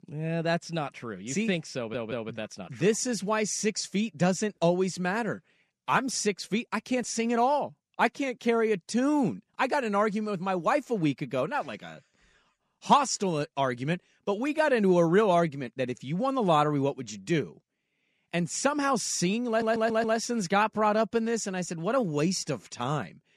Yeah, that's not true. You See, think so, but that's not true. This is why six feet doesn't always matter. I'm six feet, I can't sing at all. I can't carry a tune. I got an argument with my wife a week ago, not like a hostile argument, but we got into a real argument that if you won the lottery, what would you do? And somehow singing lessons got brought up in this, and I said, What a waste of time.